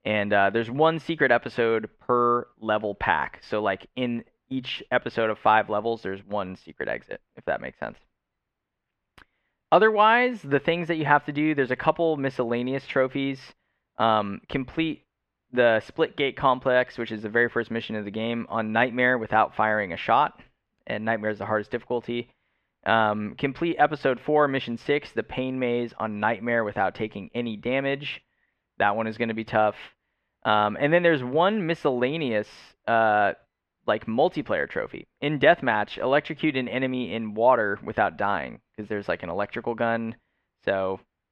And uh, there's one secret episode per level pack, so like in each episode of five levels, there's one secret exit. If that makes sense. Otherwise, the things that you have to do: there's a couple miscellaneous trophies, um, complete the split gate complex, which is the very first mission of the game on nightmare without firing a shot, and nightmare is the hardest difficulty. Um, complete episode four mission six the pain maze on nightmare without taking any damage that one is gonna be tough um, and then there's one miscellaneous uh like multiplayer trophy in deathmatch electrocute an enemy in water without dying because there's like an electrical gun so